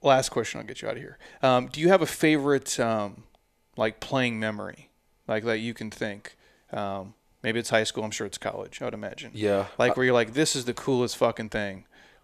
Last question, I'll get you out of here. Um, do you have a favorite, um, like playing memory, like that you can think? Um, maybe it's high school. I'm sure it's college. I would imagine. Yeah. Like where you're like, this is the coolest fucking thing,